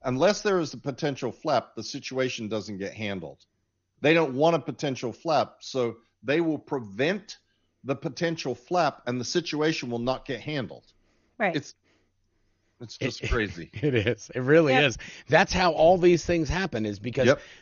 Unless there is a potential flap, the situation doesn't get handled. They don't want a potential flap, so they will prevent the potential flap and the situation will not get handled. Right. It's it's just it, it, crazy. It is. It really yep. is. That's how all these things happen, is because yep.